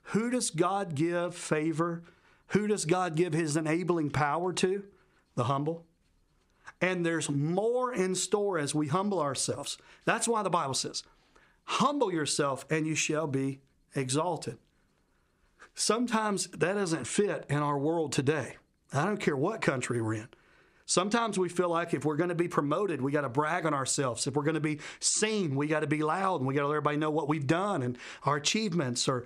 Who does God give favor? Who does God give his enabling power to? The humble. And there's more in store as we humble ourselves. That's why the Bible says, Humble yourself and you shall be exalted. Sometimes that doesn't fit in our world today. I don't care what country we're in. Sometimes we feel like if we're going to be promoted, we got to brag on ourselves. If we're going to be seen, we got to be loud and we got to let everybody know what we've done and our achievements or